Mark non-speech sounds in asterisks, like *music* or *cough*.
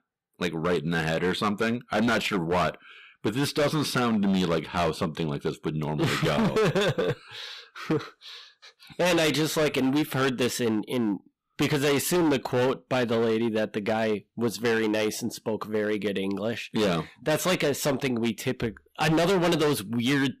like right in the head or something, I'm not sure what but this doesn't sound to me like how something like this would normally go. *laughs* *laughs* *laughs* and i just like, and we've heard this in, in, because i assume the quote by the lady that the guy was very nice and spoke very good english. yeah, that's like a something we typic, another one of those weird